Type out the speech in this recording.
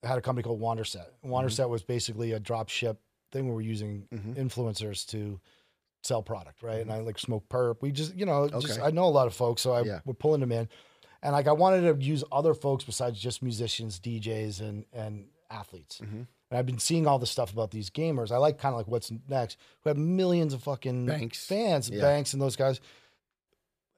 had a company called wanderset wanderset mm-hmm. was basically a drop ship thing where we are using mm-hmm. influencers to sell product right mm-hmm. and i like smoke perp. we just you know just, okay. i know a lot of folks so i yeah. we're pulling them in and like i wanted to use other folks besides just musicians djs and and Athletes. Mm-hmm. And I've been seeing all the stuff about these gamers. I like kind of like what's next, who have millions of fucking banks. fans and yeah. banks and those guys.